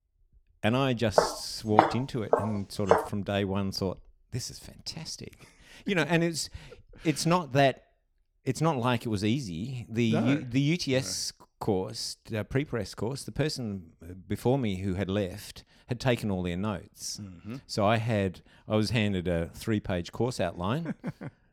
And I just walked into it and sort of from day one thought, this is fantastic. you know, and it's, it's not that, it's not like it was easy. The, no. U, the UTS no. Course, the pre-press course. The person before me who had left had taken all their notes, mm-hmm. so I had I was handed a three-page course outline